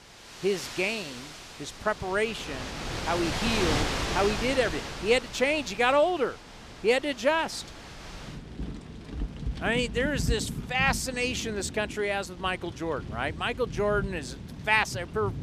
his game, his preparation, how he healed, how he did everything. He had to change. He got older, he had to adjust. I mean, there is this fascination this country has with Michael Jordan, right? Michael Jordan is fasc-